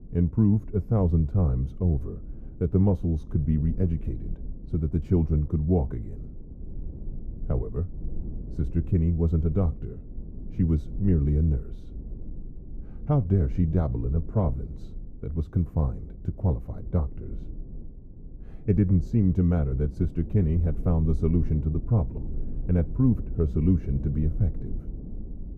and proved a thousand times over that the muscles could be re-educated so that the children could walk again. However, Sister Kinney wasn't a doctor; she was merely a nurse. How dare she dabble in a province that was confined to qualified doctors? It didn't seem to matter that Sister Kinney had found the solution to the problem and had proved her solution to be effective.